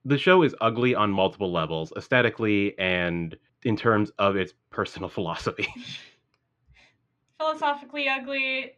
the show is ugly on multiple levels aesthetically and in terms of its personal philosophy. Philosophically ugly.